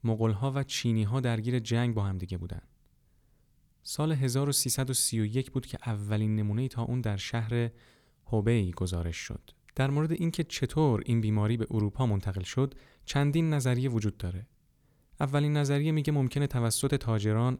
مغول‌ها و چینی‌ها درگیر جنگ با هم دیگه بودند. سال 1331 بود که اولین نمونه تا اون در شهر هوبی گزارش شد. در مورد اینکه چطور این بیماری به اروپا منتقل شد، چندین نظریه وجود داره. اولین نظریه میگه ممکنه توسط تاجران